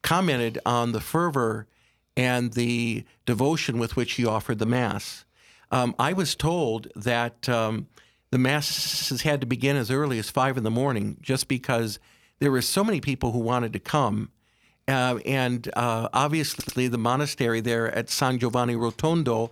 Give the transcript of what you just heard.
commented on the fervor and the devotion with which he offered the Mass. Um, I was told that um, the Masses had to begin as early as five in the morning just because there were so many people who wanted to come. Uh, and uh, obviously, the monastery there at San Giovanni Rotondo,